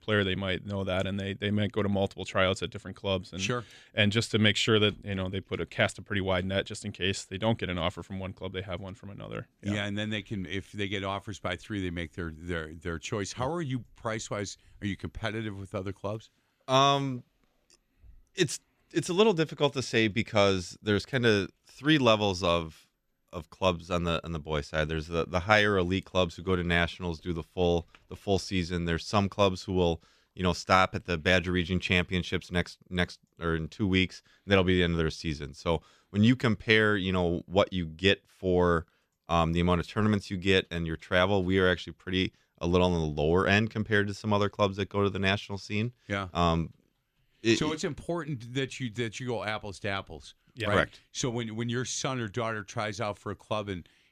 player, they might know that, and they they might go to multiple tryouts at different clubs, and, sure. And just to make sure that you know, they put a cast a pretty wide net just in case they don't get an offer from one club, they have one from another. Yeah, yeah and then they can if they get offers by three, they make their their their choice. How are you price wise? Are you competitive with other clubs? Um, it's. It's a little difficult to say because there's kind of three levels of of clubs on the on the boy side. There's the the higher elite clubs who go to nationals, do the full the full season. There's some clubs who will you know stop at the Badger Region Championships next next or in two weeks, and that'll be the end of their season. So when you compare you know what you get for um, the amount of tournaments you get and your travel, we are actually pretty a little on the lower end compared to some other clubs that go to the national scene. Yeah. Um, it, so it's important that you that you go apples to apples. Yeah. Right? Correct. So when when your son or daughter tries out for a club and